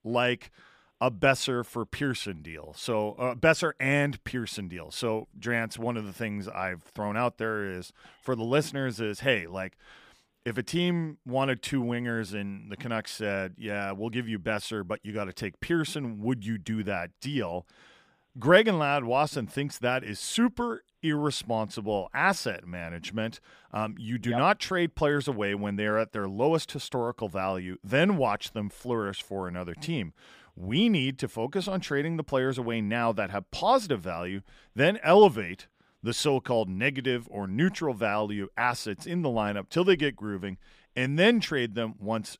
like a Besser for Pearson deal. So, uh, Besser and Pearson deal. So, Drantz, one of the things I've thrown out there is for the listeners is, hey, like, if a team wanted two wingers and the Canucks said, yeah, we'll give you Besser, but you got to take Pearson, would you do that deal? Greg and Lad Wasson thinks that is super irresponsible asset management. Um, you do yep. not trade players away when they are at their lowest historical value, then watch them flourish for another team. We need to focus on trading the players away now that have positive value, then elevate the so called negative or neutral value assets in the lineup till they get grooving and then trade them once